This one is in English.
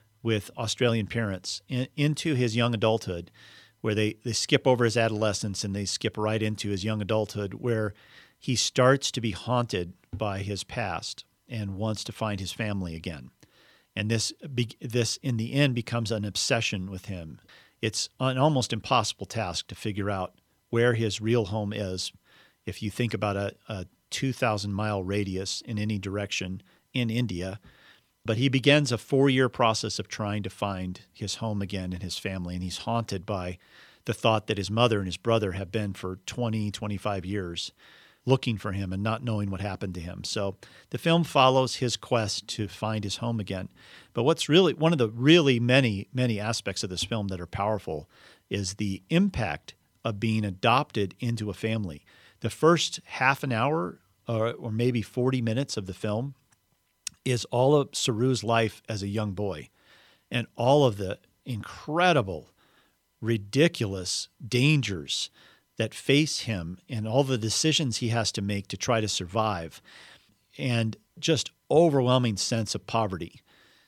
with Australian parents in, into his young adulthood, where they, they skip over his adolescence and they skip right into his young adulthood, where he starts to be haunted by his past and wants to find his family again and this this in the end becomes an obsession with him it's an almost impossible task to figure out where his real home is if you think about a, a 2000 mile radius in any direction in india but he begins a four year process of trying to find his home again and his family and he's haunted by the thought that his mother and his brother have been for 20 25 years Looking for him and not knowing what happened to him. So the film follows his quest to find his home again. But what's really one of the really many, many aspects of this film that are powerful is the impact of being adopted into a family. The first half an hour or, or maybe 40 minutes of the film is all of Saru's life as a young boy and all of the incredible, ridiculous dangers that face him and all the decisions he has to make to try to survive and just overwhelming sense of poverty